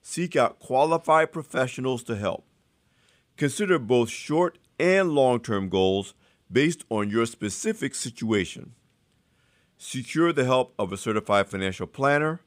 seek out qualified professionals to help. Consider both short and long term goals based on your specific situation. Secure the help of a certified financial planner,